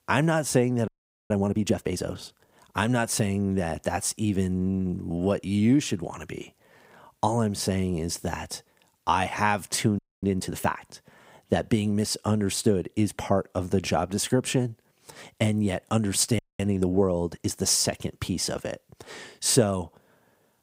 I'm not saying that I want to be Jeff Bezos. I'm not saying that that's even what you should want to be. All I'm saying is that I have tuned into the fact that being misunderstood is part of the job description. And yet, understanding the world is the second piece of it. So,